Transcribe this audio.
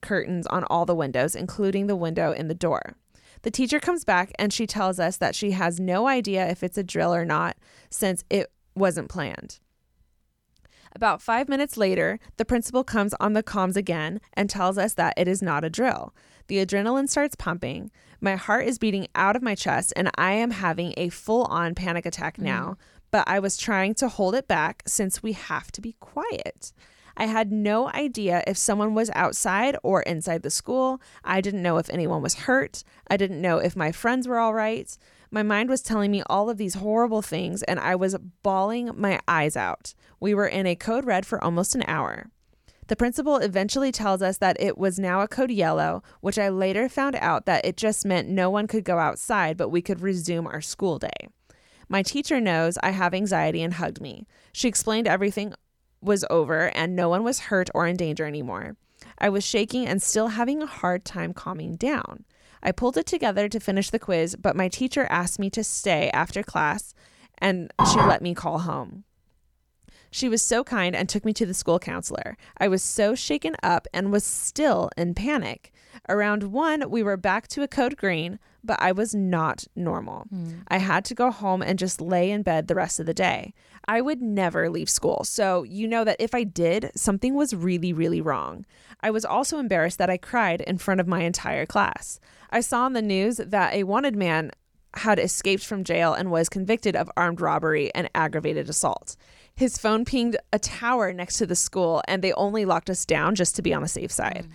curtains on all the windows, including the window in the door. The teacher comes back and she tells us that she has no idea if it's a drill or not since it wasn't planned. About five minutes later, the principal comes on the comms again and tells us that it is not a drill. The adrenaline starts pumping. My heart is beating out of my chest and I am having a full on panic attack now, mm. but I was trying to hold it back since we have to be quiet. I had no idea if someone was outside or inside the school. I didn't know if anyone was hurt. I didn't know if my friends were all right. My mind was telling me all of these horrible things, and I was bawling my eyes out. We were in a code red for almost an hour. The principal eventually tells us that it was now a code yellow, which I later found out that it just meant no one could go outside, but we could resume our school day. My teacher knows I have anxiety and hugged me. She explained everything. Was over and no one was hurt or in danger anymore. I was shaking and still having a hard time calming down. I pulled it together to finish the quiz, but my teacher asked me to stay after class and she let me call home. She was so kind and took me to the school counselor. I was so shaken up and was still in panic. Around one, we were back to a code green, but I was not normal. Mm. I had to go home and just lay in bed the rest of the day. I would never leave school, so you know that if I did, something was really, really wrong. I was also embarrassed that I cried in front of my entire class. I saw on the news that a wanted man had escaped from jail and was convicted of armed robbery and aggravated assault. His phone pinged a tower next to the school and they only locked us down just to be on the safe side.